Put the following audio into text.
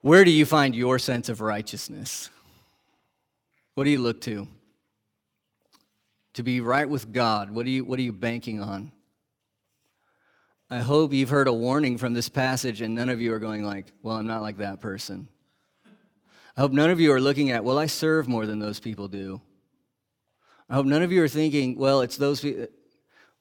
Where do you find your sense of righteousness? What do you look to? To be right with God, what, do you, what are you banking on? I hope you've heard a warning from this passage and none of you are going like, well, I'm not like that person. I hope none of you are looking at, well, I serve more than those people do. I hope none of you are thinking, well, it's those